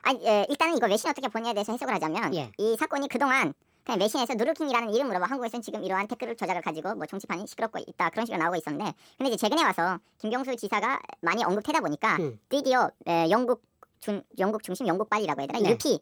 아니, 에, 일단은 이거 외신 어떻게 보냐에 대해서 해석을 하자면, 예. 이 사건이 그동안 그냥 외신에서 누르킹이라는 이름으로 뭐 한국에서는 지금 이러한 댓글을 조작을 가지고 뭐 정치판이 시끄럽고 있다 그런 식으로 나오고 있었는데, 근데 이제 최근에 와서 김경수 지사가 많이 언급되다 보니까 음. 드디어 에, 영국 준, 영국 중심 영국 빨리라고 해야 되나? 네. UP